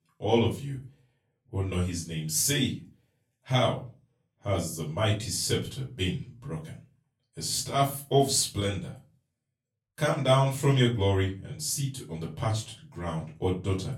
all of you who know His name. Say, how? Has the mighty scepter been broken? A staff of splendor. Come down from your glory and sit on the patched ground, O daughter,